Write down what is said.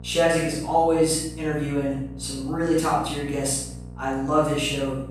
Shazik is always interviewing some really top tier guests. I love his show.